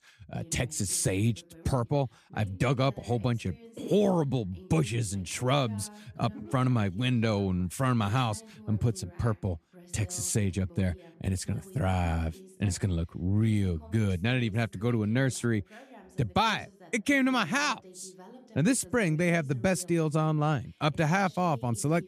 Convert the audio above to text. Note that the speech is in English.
uh, Texas sage it's purple. I've dug up a whole bunch of horrible bushes and shrubs up in front of my window and in front of my house and put some purple Texas sage up there and it's going to thrive and it's going to look real good. Now I don't even have to go to a nursery to buy it. It came to my house. Now, this spring, they have the best deals online, up to half off on